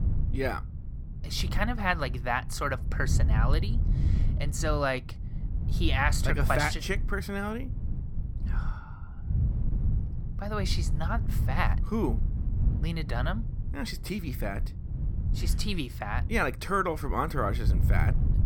Yeah, she kind of had like that sort of personality, and so like he asked like her questions. Fat chick personality. By the way, she's not fat. Who? Lena Dunham. No, she's TV fat. She's TV fat. Yeah, like Turtle from Entourage isn't fat.